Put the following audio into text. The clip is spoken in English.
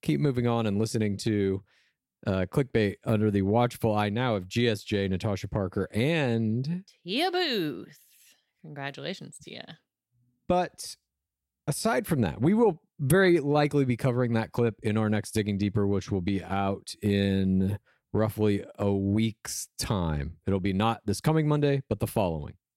keep moving on and listening to uh clickbait under the watchful eye now of gsj natasha parker and tia booth congratulations tia but Aside from that, we will very likely be covering that clip in our next digging deeper which will be out in roughly a week's time. It'll be not this coming Monday, but the following.